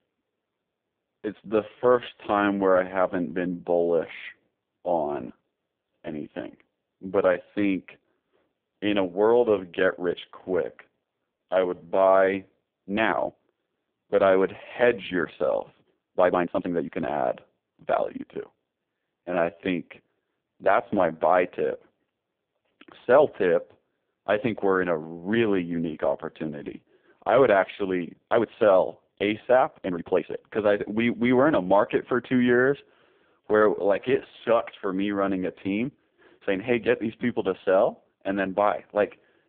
it's the first time where I haven't been bullish on anything. But I think in a world of get rich quick, I would buy now, but I would hedge yourself by buying something that you can add value to and i think that's my buy tip sell tip i think we're in a really unique opportunity i would actually i would sell asap and replace it because i th- we we were in a market for two years where like it sucked for me running a team saying hey get these people to sell and then buy like